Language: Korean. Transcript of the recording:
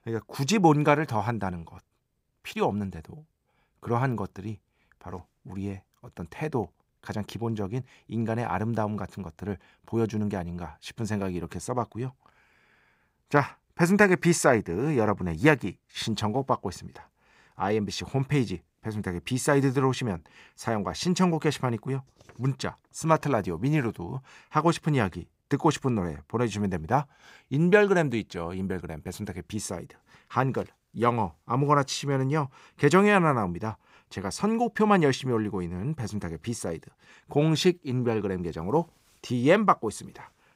굳이 뭔가를 더한다는 것, 필요 없는데도 그러한 것들이 바로 우리의 어떤 태도, 가장 기본적인 인간의 아름다움 같은 것들을 보여주는 게 아닌가 싶은 생각이 이렇게 써봤고요. 자, 패슨탁의 비사이드 여러분의 이야기 신청곡 받고 있습니다. IMBC 홈페이지 배숨탁의 비사이드 들어오시면 사연과 신청곡 게시판이 있고요. 문자 스마트 라디오 미니로도 하고 싶은 이야기 듣고 싶은 노래 보내주시면 됩니다. 인별그램도 있죠. 인별그램 배숨탁의 비사이드. 한글, 영어, 아무거나 치시면은요. 계정이 하나 나옵니다. 제가 선곡표만 열심히 올리고 있는 배숨탁의 비사이드. 공식 인별그램 계정으로 DM 받고 있습니다.